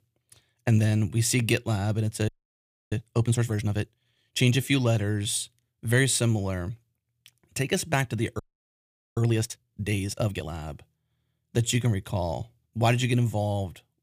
and then we see GitLab and it's a open source version of it change a few letters very similar take us back to the earliest days of GitLab that you can recall why did you get involved